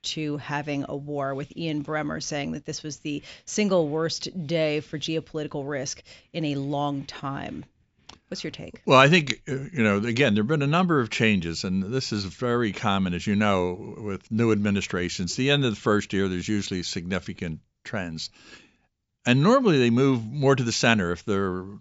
to having a war with ian bremer saying that this was the single worst day for geopolitical risk in a long time What's your take? Well, I think, you know, again, there have been a number of changes, and this is very common, as you know, with new administrations. At the end of the first year, there's usually significant trends. And normally they move more to the center. If they're